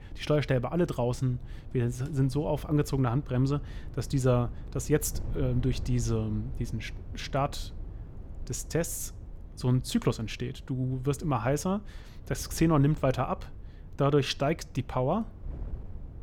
die Steuerstäbe alle draußen, wir sind so auf angezogener Handbremse, dass, dieser, dass jetzt äh, durch diese, diesen Start des Tests so ein Zyklus entsteht. Du wirst immer heißer, das Xenon nimmt weiter ab, dadurch steigt die Power.